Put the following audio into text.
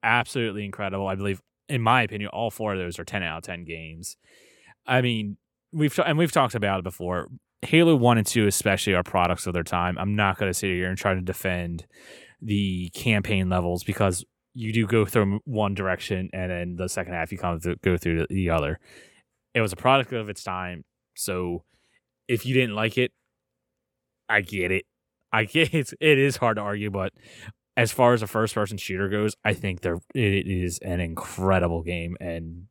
absolutely incredible. I believe in my opinion all four of those are 10 out of 10 games. I mean, we've and we've talked about it before. Halo 1 and 2 especially are products of their time. I'm not going to sit here and try to defend the campaign levels because you do go through one direction and then the second half you kind of go through the other. It was a product of its time, so if you didn't like it I get it. I get it. It is hard to argue, but as far as a first person shooter goes, I think they're, it is an incredible game and